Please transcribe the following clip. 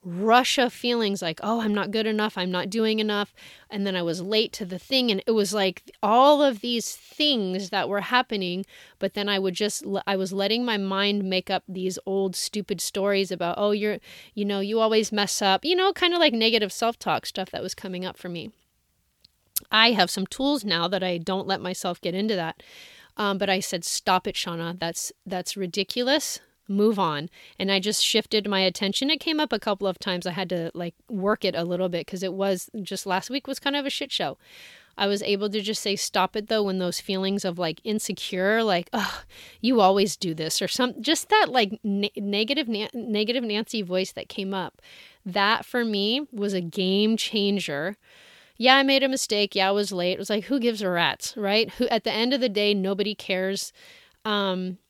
rush of feelings, like oh, I'm not good enough, I'm not doing enough, and then I was late to the thing, and it was like all of these things that were happening, but then I would just, I was letting my mind make up these old stupid stories about oh, you're, you know, you always mess up, you know, kind of like negative self talk stuff that was coming up for me. I have some tools now that I don't let myself get into that, um, but I said stop it, Shauna, that's that's ridiculous move on and i just shifted my attention it came up a couple of times i had to like work it a little bit because it was just last week was kind of a shit show i was able to just say stop it though when those feelings of like insecure like oh you always do this or some just that like ne- negative na- negative nancy voice that came up that for me was a game changer yeah i made a mistake yeah i was late it was like who gives a rats right who at the end of the day nobody cares um,